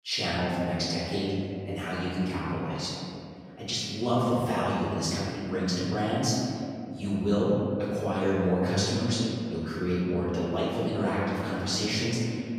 channel for the next decade and how you can capitalize. I just love the value that this company brings to brands. You will acquire more customers, you'll create more delightful interactive conversations